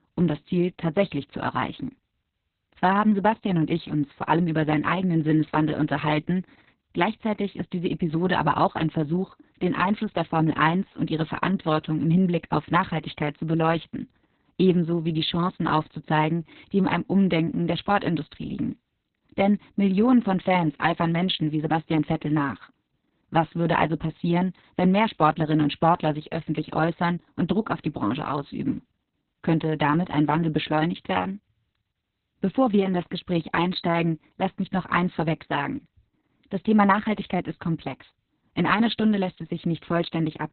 um das Ziel tatsächlich zu erreichen. Zwar haben Sebastian und ich uns vor allem über seinen eigenen Sinneswandel unterhalten, gleichzeitig ist diese Episode aber auch ein Versuch, den Einfluss der Formel 1 und ihre Verantwortung im Hinblick auf Nachhaltigkeit zu beleuchten, ebenso wie die Chancen aufzuzeigen, die in einem Umdenken der Sportindustrie liegen. Denn Millionen von Fans eifern Menschen wie Sebastian Vettel nach. Was würde also passieren, wenn mehr Sportlerinnen und Sportler sich öffentlich äußern und Druck auf die Branche ausüben? Könnte damit ein Wandel beschleunigt werden? Bevor wir in das Gespräch einsteigen, lasst mich noch eins vorweg sagen: Das Thema Nachhaltigkeit ist komplex. In einer Stunde lässt es sich nicht vollständig